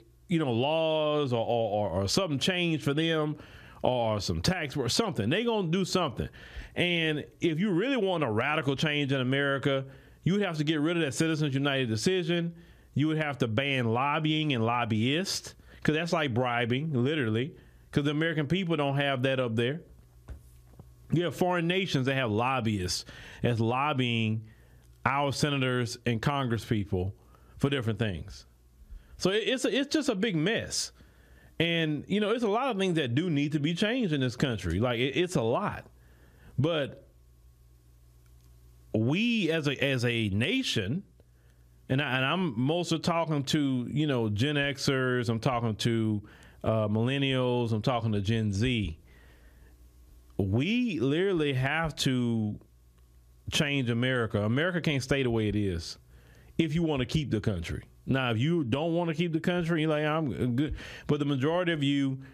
you know laws or, or or something changed for them or some tax or something. They gonna do something. And if you really want a radical change in America, you would have to get rid of that Citizens United decision. You would have to ban lobbying and lobbyists because that's like bribing, literally. Because the American people don't have that up there. Yeah, foreign nations—they have lobbyists as lobbying our senators and Congress people for different things. So it, it's a, it's just a big mess, and you know it's a lot of things that do need to be changed in this country. Like it, it's a lot, but we as a as a nation, and I, and I'm mostly talking to you know Gen Xers. I'm talking to uh, millennials. I'm talking to Gen Z. We literally have to change America. America can't stay the way it is if you want to keep the country. Now, if you don't want to keep the country, you're like, I'm good. But the majority of you